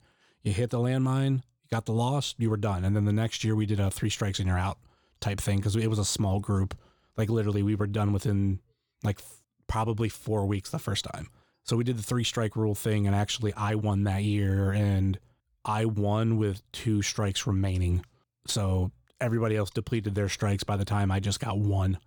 you hit the landmine you got the loss you were done and then the next year we did a three strikes and you're out type thing because it was a small group like literally we were done within like th- probably four weeks the first time so we did the three strike rule thing and actually i won that year and i won with two strikes remaining so everybody else depleted their strikes by the time i just got one